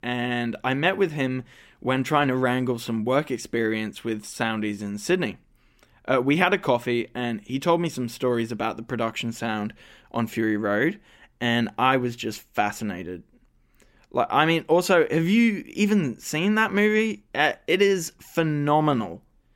and I met with him when trying to wrangle some work experience with soundies in Sydney. Uh, we had a coffee, and he told me some stories about the production sound on *Fury Road*, and I was just fascinated. Like, I mean, also, have you even seen that movie? It is phenomenal.